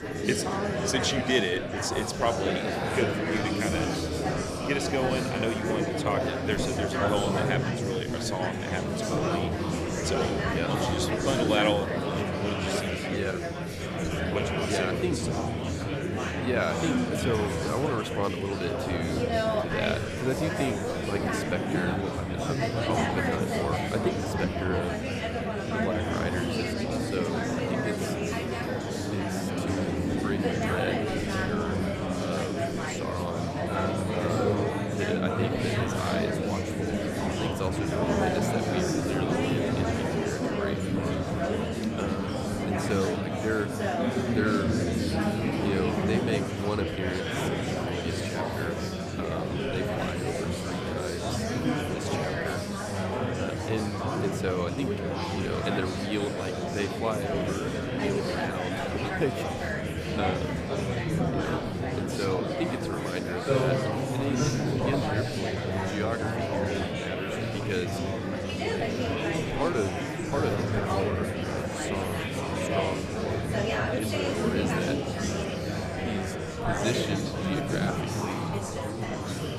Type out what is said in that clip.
It's since you did it. It's it's probably yeah. good for you to kind of get us going. I know you wanted to talk. Yeah. There's a, there's a poem that happens really, a song that happens early, and so yeah, why don't you just bundle that all into one? What did you see here? Yep. What do you want to yeah, say? I about, think so. Yeah. yeah, I think so. I want to respond a little bit to to that because I do think like the specter, and we'll I'm, uh, we'll probably touch on it more. I think the specter of the Black Riders is also. I think it's. It's to bring the threat and the terror of Sauron. Um, to, I think that his eye is watchful. I think it's also to remind us that we are clearly in enemy territory. Mm-hmm. Um, and so, like they're, they're, you know, they make one appearance in the previous chapter. Um, they fly over three times in this chapter, uh, and and so I think. You know, and their wheel like they fly over and wheel around, like, um, mm-hmm. you know, and so I think it's a reminder of that, and and and again to your point, the geography here matters because, like, part of part of the power of Sauron's stronghold in Mordor is that he's he's positioned geographically,